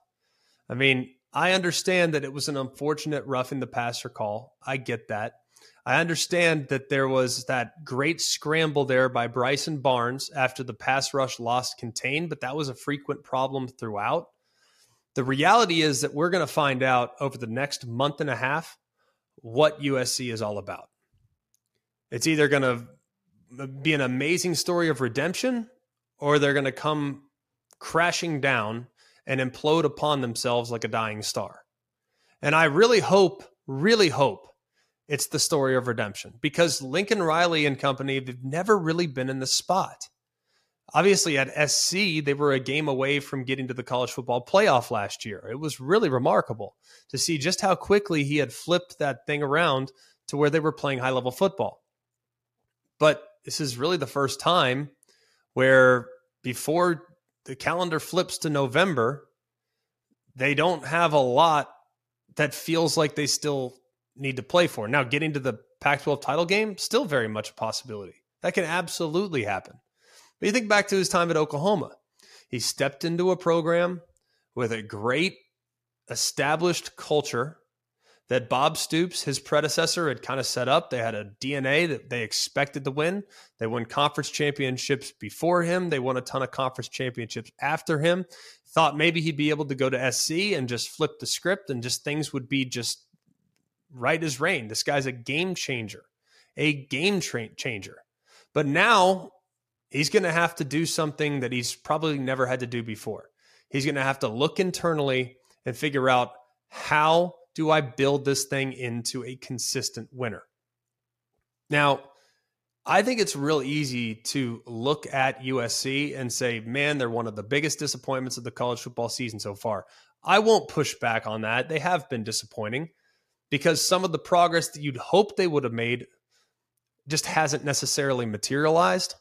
I mean, I understand that it was an unfortunate rough in the passer call, I get that. I understand that there was that great scramble there by Bryson Barnes after the pass rush lost contained, but that was a frequent problem throughout. The reality is that we're going to find out over the next month and a half what USC is all about. It's either going to be an amazing story of redemption or they're going to come crashing down and implode upon themselves like a dying star. And I really hope, really hope. It's the story of redemption because Lincoln Riley and company, they've never really been in the spot. Obviously, at SC, they were a game away from getting to the college football playoff last year. It was really remarkable to see just how quickly he had flipped that thing around to where they were playing high level football. But this is really the first time where before the calendar flips to November, they don't have a lot that feels like they still. Need to play for. Now, getting to the Pac 12 title game, still very much a possibility. That can absolutely happen. But you think back to his time at Oklahoma, he stepped into a program with a great established culture that Bob Stoops, his predecessor, had kind of set up. They had a DNA that they expected to win. They won conference championships before him. They won a ton of conference championships after him. Thought maybe he'd be able to go to SC and just flip the script and just things would be just. Right as rain. This guy's a game changer, a game train changer. But now he's gonna have to do something that he's probably never had to do before. He's gonna have to look internally and figure out how do I build this thing into a consistent winner? Now, I think it's real easy to look at USC and say, man, they're one of the biggest disappointments of the college football season so far. I won't push back on that. They have been disappointing because some of the progress that you'd hope they would have made just hasn't necessarily materialized